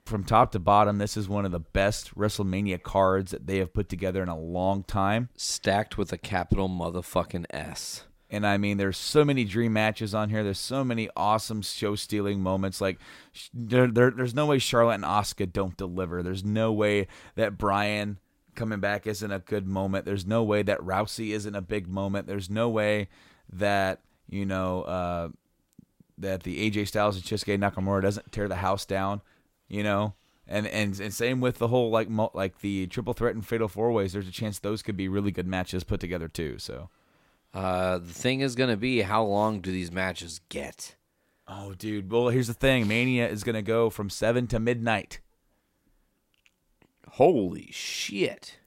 from top to bottom, this is one of the best WrestleMania cards that they have put together in a long time, stacked with a capital motherfucking S. And I mean, there's so many dream matches on here, there's so many awesome show stealing moments. Like, there, there, there's no way Charlotte and Oscar don't deliver, there's no way that Brian coming back isn't a good moment, there's no way that Rousey isn't a big moment, there's no way that you know, uh that the AJ Styles and Chiske Nakamura doesn't tear the house down, you know. And and and same with the whole like mo- like the triple threat and fatal four ways, there's a chance those could be really good matches put together too. So uh the thing is going to be how long do these matches get? Oh dude, well here's the thing, Mania is going to go from 7 to midnight. Holy shit.